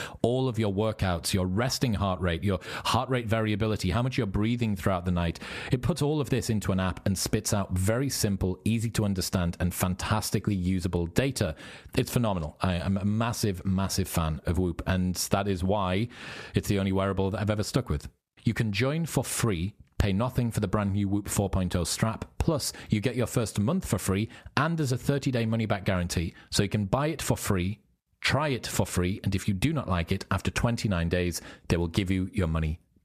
all of your workouts, your resting heart rate, your heart rate variability, how much you're breathing throughout the night. It puts all of this into an app and spits out very simple, easy to understand, and fantastically usable data. It's phenomenal. I am a massive, massive fan of Whoop, and that is why it's the only wearable that I've ever stuck with. You can join for free pay nothing for the brand new Whoop 4.0 strap, plus you get your first month for free and there's a 30-day money-back guarantee. So you can buy it for free, try it for free, and if you do not like it, after 29 days, they will give you your money